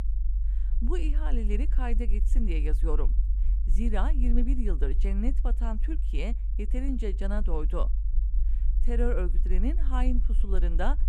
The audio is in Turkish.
bu ihaleleri kayda geçsin diye yazıyorum. Zira 21 yıldır cennet vatan Türkiye yeterince cana doydu. Terör örgütlerinin hain pusularında,